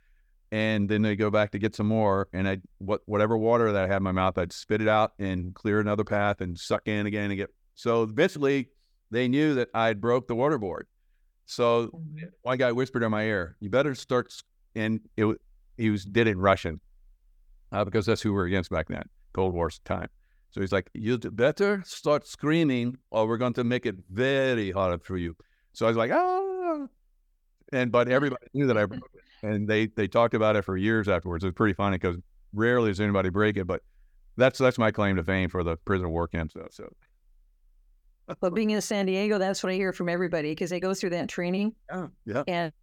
and then they go back to get some more. And I, what whatever water that I had in my mouth, I'd spit it out and clear another path and suck in again and get. So basically, they knew that I would broke the water board. So mm-hmm. one guy whispered in my ear, "You better start." And it w- he was dead in Russian uh, because that's who we're against back then, Cold War's time. So he's like, you'd better start screaming or we're going to make it very hard for you. So I was like, oh. Ah! But everybody knew that I broke it. And they they talked about it for years afterwards. It was pretty funny because rarely does anybody break it. But that's that's my claim to fame for the prison war camps. Though, so but being in san diego that's what i hear from everybody because they go through that training yeah, yeah. and,